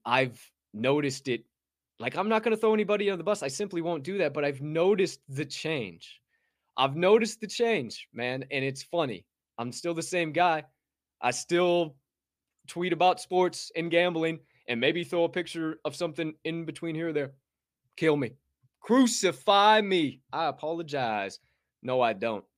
I've noticed it. Like I'm not gonna throw anybody on the bus. I simply won't do that, but I've noticed the change. I've noticed the change, man. And it's funny. I'm still the same guy. I still tweet about sports and gambling and maybe throw a picture of something in between here or there. Kill me. Crucify me. I apologize. No, I don't.